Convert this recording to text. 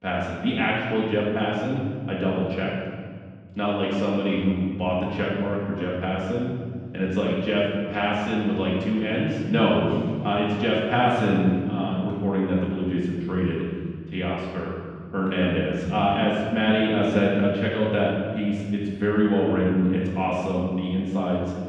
Passan, the actual Jeff Passan. I double checked, not like somebody who bought the check mark for Jeff Passan, and it's like Jeff Passan with like two Ns. No, uh, it's Jeff Passan uh, reporting that the Blue Jays have traded Teoscar Hernandez. Uh, as Maddie uh, said, uh, check out that piece. It's very well written. It's awesome. The insides,